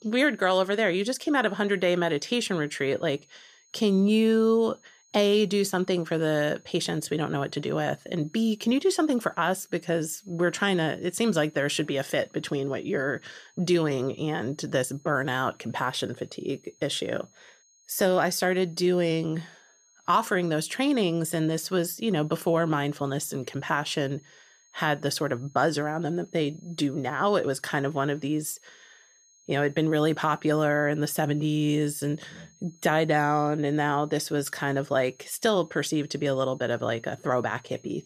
weird girl over there, you just came out of a 100 day meditation retreat. Like, can you A, do something for the patients we don't know what to do with? And B, can you do something for us? Because we're trying to, it seems like there should be a fit between what you're doing and this burnout, compassion, fatigue issue. So I started doing, offering those trainings. And this was, you know, before mindfulness and compassion. Had the sort of buzz around them that they do now. It was kind of one of these, you know, it'd been really popular in the 70s and died down. And now this was kind of like still perceived to be a little bit of like a throwback hippie